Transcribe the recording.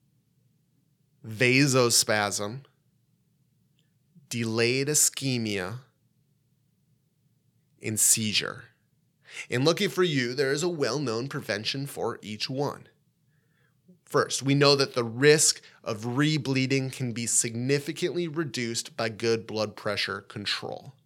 Vasospasm, delayed ischemia, and seizure. And looking for you, there is a well-known prevention for each one. First, we know that the risk of rebleeding can be significantly reduced by good blood pressure control.